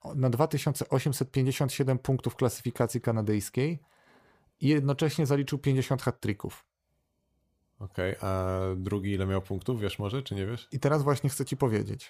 na 2857 punktów klasyfikacji kanadyjskiej i jednocześnie zaliczył 50 hat-tricków. Okej, okay, a drugi ile miał punktów, wiesz, może, czy nie wiesz? I teraz właśnie chcę Ci powiedzieć,